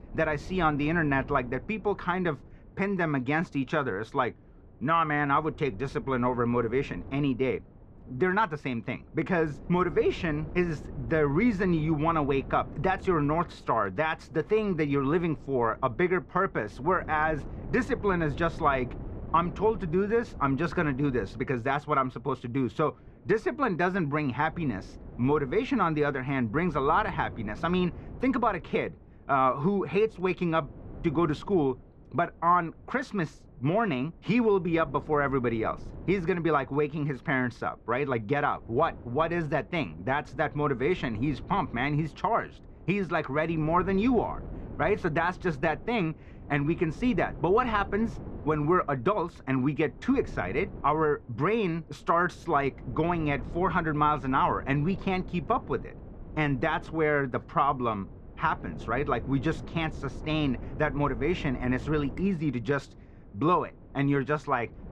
that I see on the internet, like that people kind of pin them against each other. It's like, nah, man, I would take discipline over motivation any day. They're not the same thing because motivation is the reason you want to wake up. That's your North Star. That's the thing that you're living for, a bigger purpose. Whereas discipline is just like, i'm told to do this i'm just going to do this because that's what i'm supposed to do so discipline doesn't bring happiness motivation on the other hand brings a lot of happiness i mean think about a kid uh, who hates waking up to go to school but on christmas morning he will be up before everybody else he's going to be like waking his parents up right like get up what what is that thing that's that motivation he's pumped man he's charged he's like ready more than you are right so that's just that thing and we can see that but what happens when we're adults and we get too excited, our brain starts like going at 400 miles an hour and we can't keep up with it. And that's where the problem happens, right? Like we just can't sustain that motivation and it's really easy to just blow it. And you're just like,